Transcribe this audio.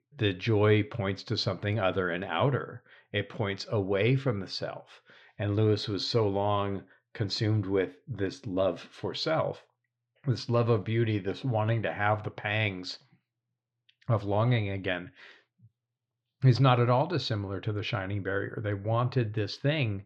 the joy points to something other and outer it points away from the self and lewis was so long consumed with this love for self this love of beauty, this wanting to have the pangs of longing again, is not at all dissimilar to the shining barrier. They wanted this thing